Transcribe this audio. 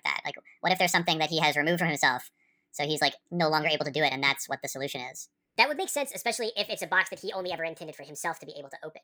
that? Like, what if there's something that he has removed from himself so he's like no longer able to do it and that's what the solution is? That would make sense, especially if it's a box that he only ever intended for himself to be able to open,